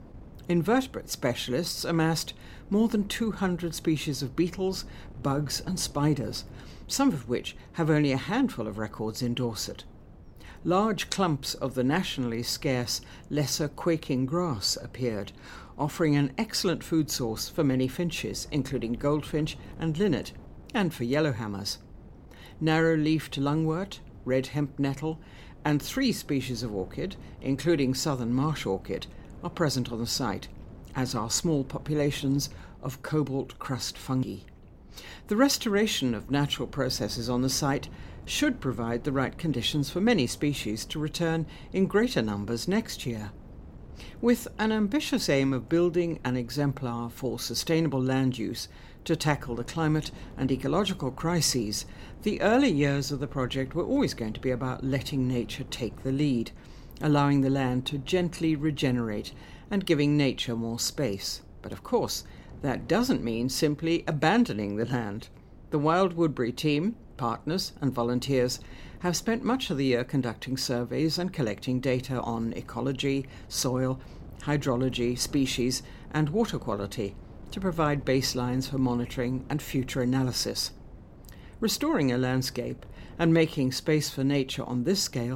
Invertebrate specialists amassed more than 200 species of beetles, bugs, and spiders, some of which have only a handful of records in Dorset. Large clumps of the nationally scarce lesser quaking grass appeared, offering an excellent food source for many finches, including goldfinch and linnet, and for yellowhammers. Narrow leafed lungwort, red hemp nettle, and three species of orchid, including southern marsh orchid, are present on the site, as are small populations of cobalt crust fungi. The restoration of natural processes on the site should provide the right conditions for many species to return in greater numbers next year with an ambitious aim of building an exemplar for sustainable land use to tackle the climate and ecological crises the early years of the project were always going to be about letting nature take the lead allowing the land to gently regenerate and giving nature more space but of course that doesn't mean simply abandoning the land the wild woodbury team Partners and volunteers have spent much of the year conducting surveys and collecting data on ecology, soil, hydrology, species, and water quality to provide baselines for monitoring and future analysis. Restoring a landscape and making space for nature on this